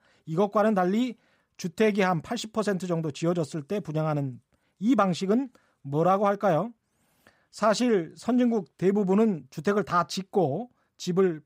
이것과는 달리 주택이 한80% 정도 지어졌을 때 분양하는 이 방식은 뭐라고 할까요? 사실 선진국 대부분은 주택을 다 짓고 집을